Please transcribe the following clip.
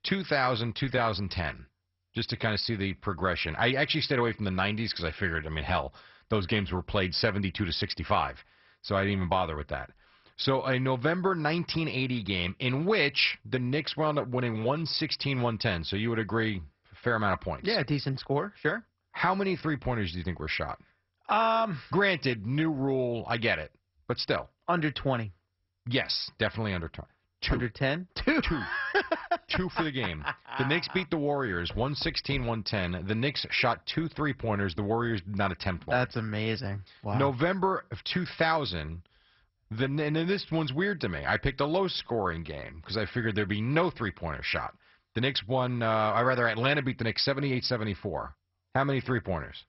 2000 2010 just to kind of see the progression i actually stayed away from the 90s because i figured i mean hell those games were played 72 to 65 so i didn't even bother with that so a november 1980 game in which the knicks wound up winning 116 110 so you would agree fair amount of points yeah decent score sure how many three-pointers do you think were shot um, granted new rule i get it but still under 20 Yes, definitely under 10. Under 10? Two. Two. two for the game. The Knicks beat the Warriors 116 110. The Knicks shot two three pointers. The Warriors did not attempt one. That's amazing. Wow. November of 2000. The, and then this one's weird to me. I picked a low scoring game because I figured there'd be no three pointer shot. The Knicks won, I uh, rather, Atlanta beat the Knicks 78 74. How many three pointers?